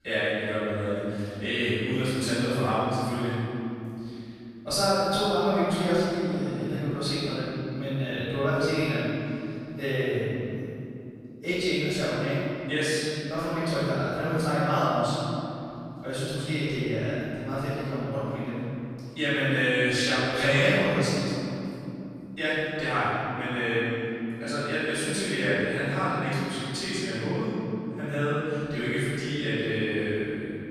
Ja, inden at gøre noget andet. Øh, uden at skulle tage noget fra ham, selvfølgelig. Og så to andre, vi måske også lige... Jeg ved ikke, om du har set noget af dem. Men øh, du har i hvert fald set en af dem. Øh, A-Chain og Charbonnet. Yes. Hvad for nogle indtryk har... For dem har vi snakket meget om os. Og jeg synes det er måske, det er, det er meget fedt at lige at komme rundt omkring dem. Jamen, øh, Charbonnet... Charbonnet må du have set, tænker jeg. Ja, det har jeg. Men øh, altså jeg, jeg synes egentlig, at han har den eksplosivitet, som jeg håbede han havde. Det er jo ikke fordi, at